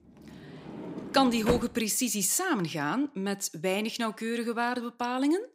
Kan die hoge precisie samengaan met weinig nauwkeurige waardebepalingen?